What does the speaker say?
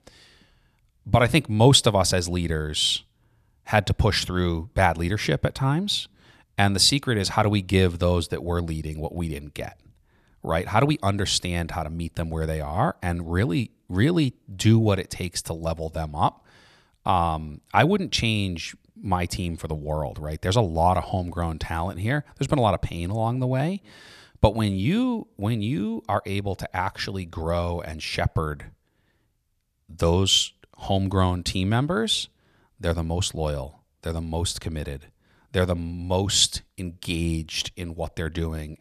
But I think most of us as leaders had to push through bad leadership at times. And the secret is how do we give those that were leading what we didn't get, right? How do we understand how to meet them where they are and really, really do what it takes to level them up? Um, I wouldn't change. My team for the world, right? There's a lot of homegrown talent here. There's been a lot of pain along the way, but when you when you are able to actually grow and shepherd those homegrown team members, they're the most loyal. They're the most committed. They're the most engaged in what they're doing